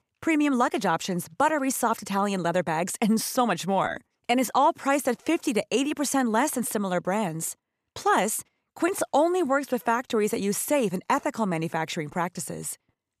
premium luggage options, buttery soft Italian leather bags, and so much more. And is all priced at 50 to 80% less than similar brands. Plus, quince only works with factories that use safe and ethical manufacturing practices